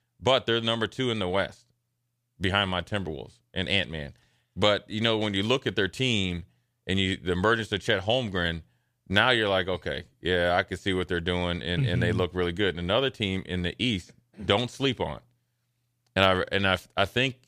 but they're number two in the west behind my timberwolves and ant-man but you know when you look at their team and you, the emergence of Chet Holmgren, now you're like, okay, yeah, I can see what they're doing, and, mm-hmm. and they look really good. And another team in the East don't sleep on, and I and I, I think